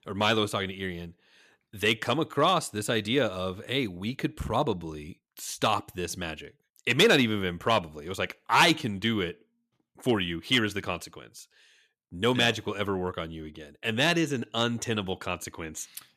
or Milo is talking to Irian, they come across this idea of, hey, we could probably stop this magic. It may not even have been probably. It was like, I can do it for you. Here is the consequence. No yeah. magic will ever work on you again. And that is an untenable consequence